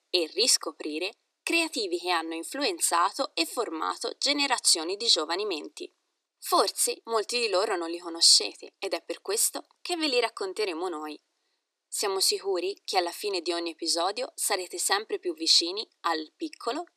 e riscoprire creativi che hanno influenzato e formato generazioni di giovani menti. Forse molti di loro non li conoscete ed è per questo che ve li racconteremo noi. Siamo sicuri che alla fine di ogni episodio sarete sempre più vicini al piccolo,